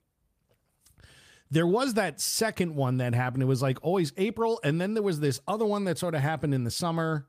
There was that second one that happened. It was like always April, and then there was this other one that sort of happened in the summer,